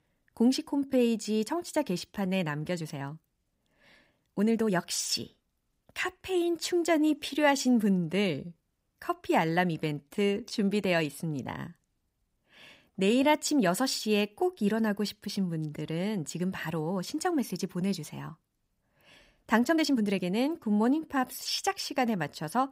공식 홈페이지 청취자 게시판에 남겨주세요. 오늘도 역시 카페인 충전이 필요하신 분들 커피 알람 이벤트 준비되어 있습니다. 내일 아침 6시에 꼭 일어나고 싶으신 분들은 지금 바로 신청 메시지 보내주세요. 당첨되신 분들에게는 굿모닝팝스 시작 시간에 맞춰서